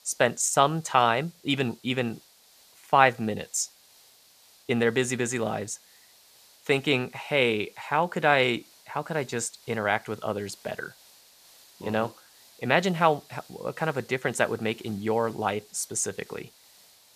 spent some time, even, even five minutes in their busy, busy lives. Thinking, hey, how could I, how could I just interact with others better? You mm-hmm. know, imagine how, how, what kind of a difference that would make in your life specifically.